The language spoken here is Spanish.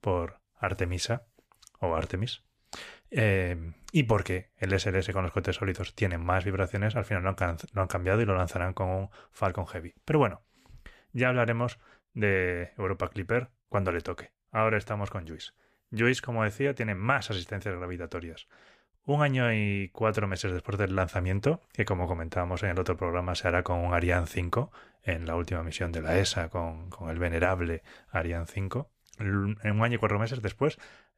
por Artemisa o Artemis. Eh, y porque el SLS con los cohetes sólidos tiene más vibraciones, al final no han, no han cambiado y lo lanzarán con un Falcon Heavy. Pero bueno, ya hablaremos de Europa Clipper cuando le toque. Ahora estamos con Juice. Juice, como decía, tiene más asistencias gravitatorias. Un año y cuatro meses después del lanzamiento, que como comentábamos en el otro programa se hará con un Ariane 5, en la última misión de la ESA, con, con el venerable Ariane 5, en un año y cuatro meses después